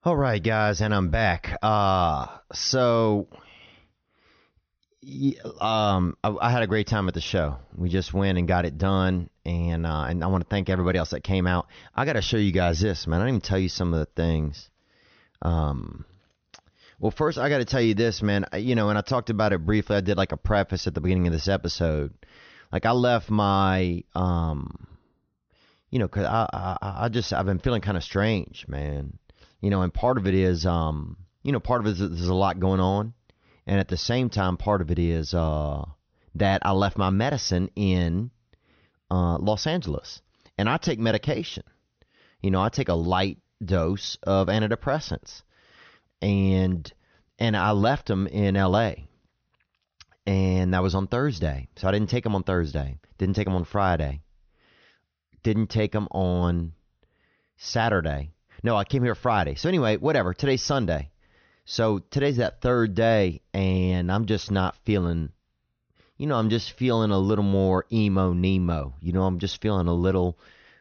all right guys and i'm back uh so um i, I had a great time at the show we just went and got it done and uh, and i want to thank everybody else that came out i gotta show you guys this man i didn't even tell you some of the things um well first i gotta tell you this man I, you know and i talked about it briefly i did like a preface at the beginning of this episode like i left my um, you know because I, I, I just i've been feeling kind of strange man you know and part of it is um, you know part of it is there's a lot going on and at the same time part of it is uh, that i left my medicine in uh, los angeles and i take medication you know i take a light dose of antidepressants and and i left them in la and that was on thursday so i didn't take them on thursday didn't take them on friday didn't take them on saturday no i came here friday so anyway whatever today's sunday so today's that third day and i'm just not feeling you know i'm just feeling a little more emo nemo you know i'm just feeling a little